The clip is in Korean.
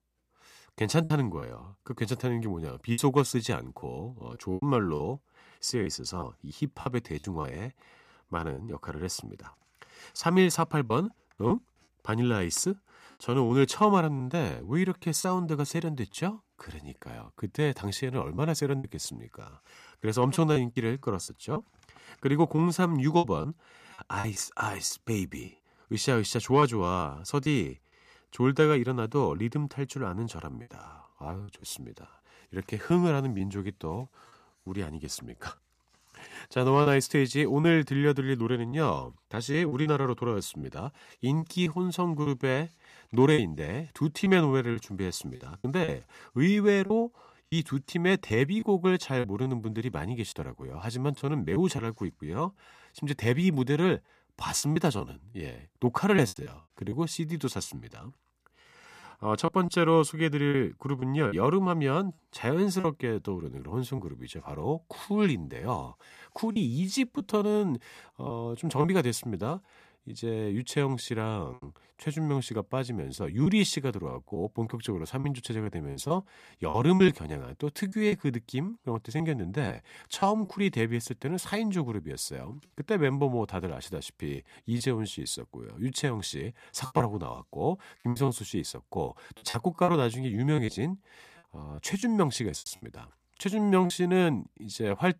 괜찮다는 거예요. 그 괜찮다는 게 뭐냐. 비속어 쓰지 않고, 좋은 말로 쓰여 있어서, 이 힙합의 대중화에 많은 역할을 했습니다. 3148번, 응? 바닐라 아이스? 저는 오늘 처음 알았는데, 왜 이렇게 사운드가 세련됐죠? 그러니까요. 그때, 당시에는 얼마나 세련됐겠습니까? 그래서 엄청난 인기를 끌었었죠. 그리고 0365번, 아이스, 아이스, 베이비. 으쌰, 으쌰, 좋아, 좋아. 서디. 졸다가 일어나도 리듬 탈줄 아는 저랍니다. 아유, 좋습니다. 이렇게 흥을 하는 민족이 또 우리 아니겠습니까? 자, 노와나의 스테이지. 오늘 들려드릴 노래는요. 다시 우리나라로 돌아왔습니다. 인기 혼성그룹의 노래인데 두 팀의 노래를 준비했습니다. 근데 의외로 이두 팀의 데뷔곡을 잘 모르는 분들이 많이 계시더라고요. 하지만 저는 매우 잘 알고 있고요. 심지어 데뷔 무대를 봤습니다, 저는. 예. 녹화를 했어요. 그리고 CD도 샀습니다. 어, 첫 번째로 소개해드릴 그룹은요. 여름하면 자연스럽게 떠오르는 혼성 그룹이죠. 바로 쿨인데요. 쿨이 2집부터는, 어, 좀 정비가 됐습니다. 이제, 유채영 씨랑 최준명 씨가 빠지면서, 유리 씨가 들어왔고, 본격적으로 3인조 체제가 되면서, 여름을 겨냥한 또 특유의 그 느낌? 그런 것도 생겼는데, 처음 쿨이 데뷔했을 때는 4인조 그룹이었어요. 그때 멤버 뭐, 다들 아시다시피, 이재훈 씨 있었고요. 유채영 씨, 삭발하고 나왔고, 김성수 씨 있었고, 또 작곡가로 나중에 유명해진, 어, 최준명 씨가 있었습니다. 최준명 씨는 이제